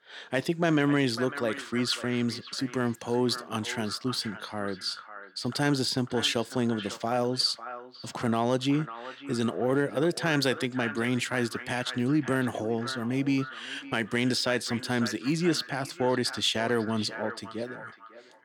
I think my memories look like freeze frames superimposed on translucent cards. Sometimes a simple shuffling of the files of chronology is in order. Other times, I think my brain tries to patch newly burned holes, or maybe my brain decides sometimes the easiest path forward is to shatter ones altogether.